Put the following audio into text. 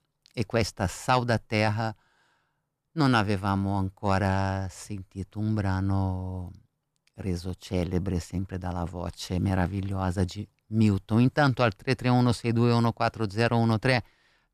e questa sauda terra non avevamo ancora sentito un brano reso celebre sempre dalla voce meravigliosa di Milton intanto al